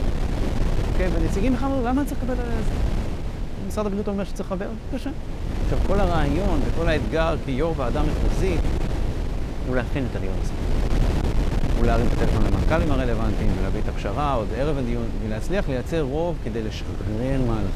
אוקיי? ונציגים אחדים אומרים, למה צריך לקבל זה, למה... אם משרד הבריאות אומר שצריך לחבר? קשה. עכשיו, כל הרעיון וכל האתגר כיור ועדה מחוזית, הוא להבחין את הדבר הזה. הוא להרים את הטלפון למנכ"לים הרלוונטיים, ולהביא את הפשרה עוד ערב הדיון, ולהצליח לייצר רוב כדי לשחרר